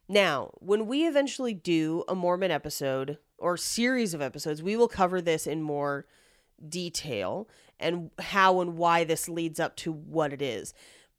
Now, when we eventually do a Mormon episode or series of episodes, we will cover this in more detail and how and why this leads up to what it is.